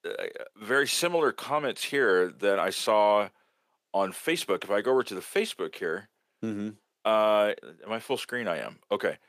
very similar comments here that I saw on Facebook. If I go over to the Facebook here, mm-hmm. uh, my full screen. I am okay.